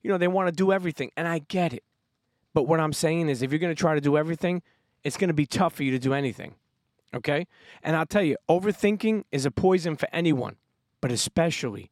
you know, they want to do everything. And I get it. But what I'm saying is if you're gonna to try to do everything, it's gonna to be tough for you to do anything okay and i'll tell you overthinking is a poison for anyone but especially